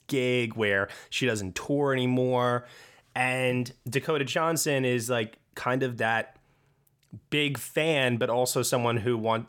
gig where she doesn't tour anymore. And Dakota Johnson is like kind of that big fan, but also someone who want,